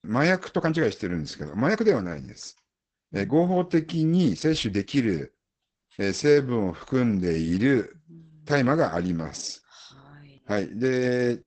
麻薬と勘違いしてるんですけど、麻薬ではないです。えー、合法的に摂取できる、成分を含んでいる大麻があります。はい。で、